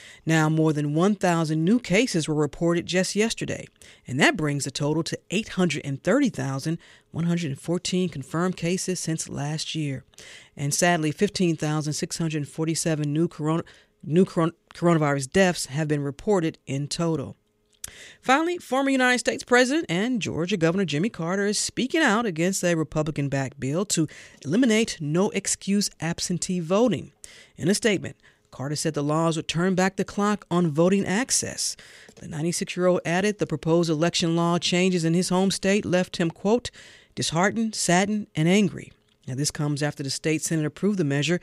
Now, more than 1,000 new cases were reported just yesterday, and that brings the total to 830,114 confirmed cases since last year. And sadly, 15,647 new, coron- new coron- coronavirus deaths have been reported in total. Finally, former United States President and Georgia Governor Jimmy Carter is speaking out against a Republican-backed bill to eliminate no-excuse absentee voting. In a statement, Carter said the laws would turn back the clock on voting access. The 96-year-old added the proposed election law changes in his home state left him, quote, disheartened, saddened, and angry. Now, this comes after the state Senate approved the measure,